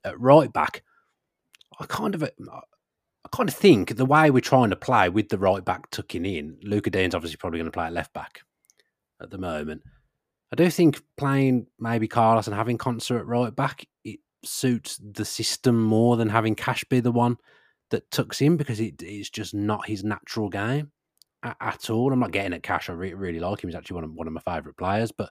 at right back. I kind of I kind of think the way we're trying to play with the right back tucking in, Luca Dean's obviously probably going to play at left back at the moment. I do think playing maybe Carlos and having concert at right back it suits the system more than having Cash be the one that tucks in because it's just not his natural game at, at all. I'm not getting at Cash, I re- really like him. He's actually one of one of my favourite players, but